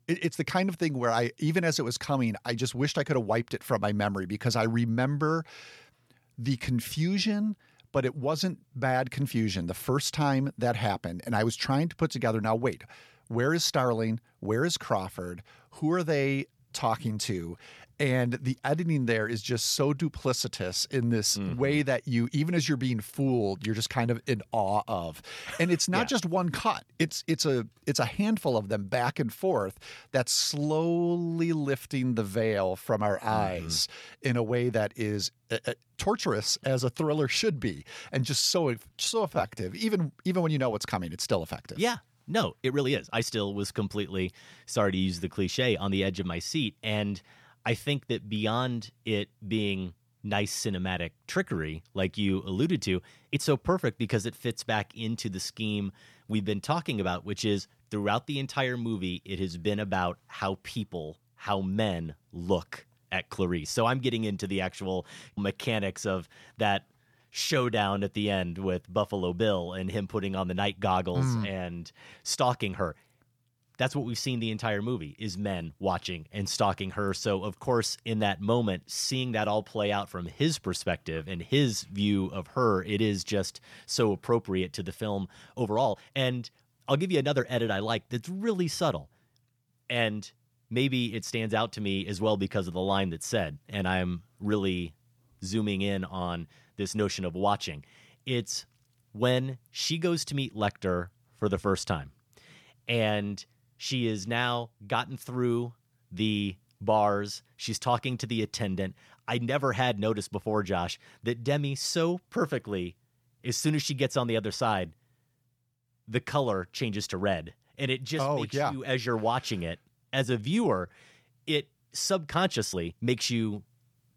It's the kind of thing where I, even as it was coming, I just wished I could have wiped it from my memory because I remember the confusion, but it wasn't bad confusion the first time that happened. And I was trying to put together, now wait, where is Starling? Where is Crawford? Who are they? talking to and the editing there is just so duplicitous in this mm-hmm. way that you even as you're being fooled you're just kind of in awe of and it's not yeah. just one cut it's it's a it's a handful of them back and forth that's slowly lifting the veil from our mm-hmm. eyes in a way that is uh, uh, torturous as a thriller should be and just so so effective even even when you know what's coming it's still effective yeah no, it really is. I still was completely sorry to use the cliche on the edge of my seat. And I think that beyond it being nice cinematic trickery, like you alluded to, it's so perfect because it fits back into the scheme we've been talking about, which is throughout the entire movie, it has been about how people, how men look at Clarice. So I'm getting into the actual mechanics of that. Showdown at the end with Buffalo Bill and him putting on the night goggles mm. and stalking her. that's what we've seen the entire movie is men watching and stalking her so of course, in that moment, seeing that all play out from his perspective and his view of her, it is just so appropriate to the film overall and I'll give you another edit I like that's really subtle, and maybe it stands out to me as well because of the line that's said, and I'm really zooming in on this notion of watching it's when she goes to meet lecter for the first time and she is now gotten through the bars she's talking to the attendant i never had noticed before josh that demi so perfectly as soon as she gets on the other side the color changes to red and it just oh, makes yeah. you as you're watching it as a viewer it subconsciously makes you